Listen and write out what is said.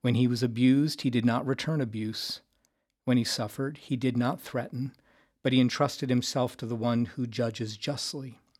When he was abused, he did not return abuse. When he suffered, he did not threaten, but he entrusted himself to the one who judges justly.